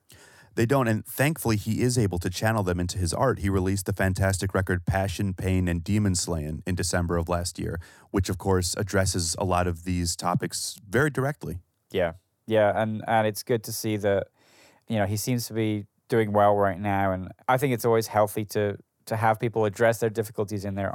they don't and thankfully he is able to channel them into his art he released the fantastic record passion pain and demon slaying in december of last year which of course addresses a lot of these topics very directly yeah yeah and and it's good to see that you know he seems to be doing well right now and i think it's always healthy to to have people address their difficulties in their